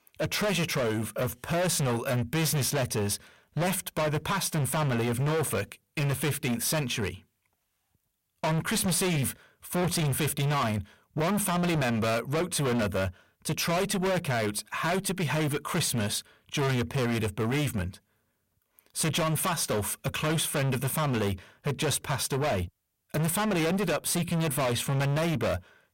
a treasure trove of personal and business letters left by the Paston family of Norfolk in the 15th century. On Christmas Eve 1459, one family member wrote to another to try to work out how to behave at Christmas during a period of bereavement. Sir John Fastolf, a close friend of the family, had just passed away, and the family ended up seeking advice from a neighbour